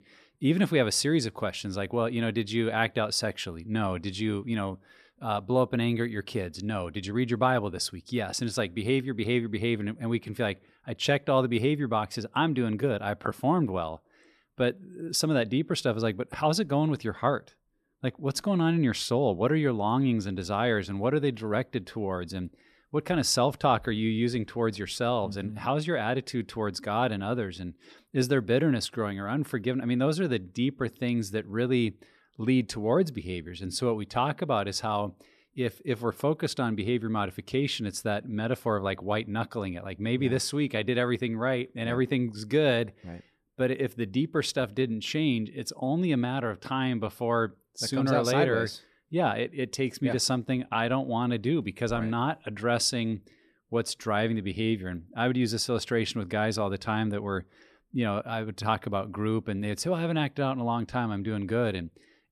even if we have a series of questions like, well, you know, did you act out sexually? No. Did you, you know, uh, blow up in anger at your kids? No. Did you read your Bible this week? Yes. And it's like behavior, behavior, behavior. And we can feel like I checked all the behavior boxes. I'm doing good. I performed well. But some of that deeper stuff is like, but how's it going with your heart? Like what's going on in your soul? What are your longings and desires, and what are they directed towards? And what kind of self-talk are you using towards yourselves? Mm-hmm. And how's your attitude towards God and others? And is there bitterness growing or unforgiveness? I mean, those are the deeper things that really lead towards behaviors. And so what we talk about is how, if if we're focused on behavior modification, it's that metaphor of like white knuckling it. Like maybe right. this week I did everything right and right. everything's good. Right. But if the deeper stuff didn't change, it's only a matter of time before that sooner or later, sideways. yeah, it, it takes me yeah. to something I don't want to do because right. I'm not addressing what's driving the behavior. And I would use this illustration with guys all the time that were, you know, I would talk about group, and they'd say, "Well, I haven't acted out in a long time. I'm doing good." And